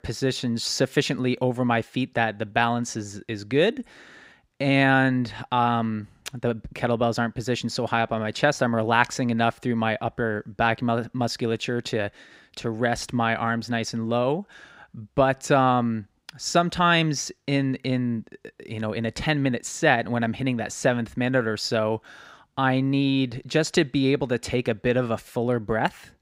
positioned sufficiently over my feet that the balance is, is good, and um, the kettlebells aren't positioned so high up on my chest, I'm relaxing enough through my upper back mus- musculature to. To rest my arms nice and low. But um, sometimes in in you know, in a 10 minute set, when I'm hitting that seventh minute or so, I need just to be able to take a bit of a fuller breath.